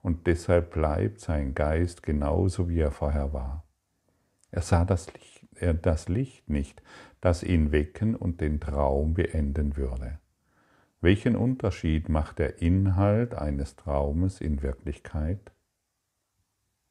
und deshalb bleibt sein Geist genauso, wie er vorher war. Er sah das Licht nicht, das ihn wecken und den Traum beenden würde. Welchen Unterschied macht der Inhalt eines Traumes in Wirklichkeit?